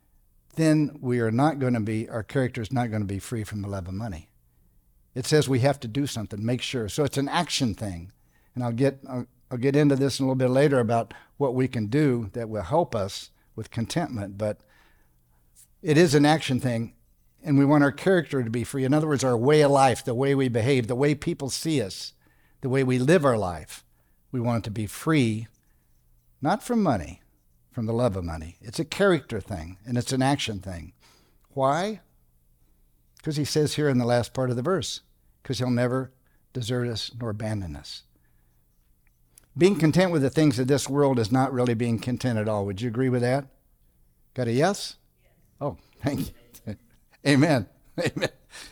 then we are not going to be, our character is not going to be free from the love of money. It says we have to do something. Make sure. So it's an action thing. And I'll get... Uh, I'll get into this a little bit later about what we can do that will help us with contentment, but it is an action thing, and we want our character to be free. In other words, our way of life, the way we behave, the way people see us, the way we live our life, we want it to be free, not from money, from the love of money. It's a character thing, and it's an action thing. Why? Because he says here in the last part of the verse, because he'll never desert us nor abandon us. Being content with the things of this world is not really being content at all. Would you agree with that? Got a yes? yes. Oh, thank you. Amen. Amen.